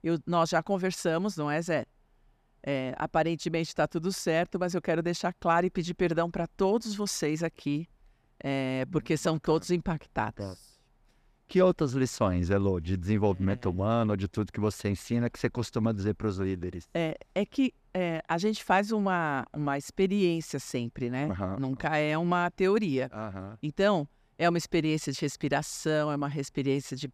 E nós já conversamos, não é, Zé? É, aparentemente está tudo certo, mas eu quero deixar claro e pedir perdão para todos vocês aqui. É, porque são todos impactados. Que outras lições, Elô, de desenvolvimento é. humano, de tudo que você ensina, que você costuma dizer para os líderes? É, é que é, a gente faz uma, uma experiência sempre, né? Uhum. Nunca é uma teoria. Uhum. Então, é uma experiência de respiração, é uma experiência de